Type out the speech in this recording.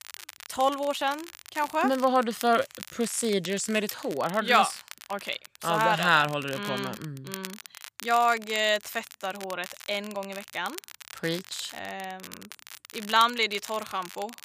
tolv år sen kanske. Men vad har du för som med ditt hår? Har du ja, något... okay. så ja här. Det här håller du på mm, med. Mm. Mm. Jag eh, tvättar håret en gång i veckan. Preach. Eh, ibland blir det torrschampo.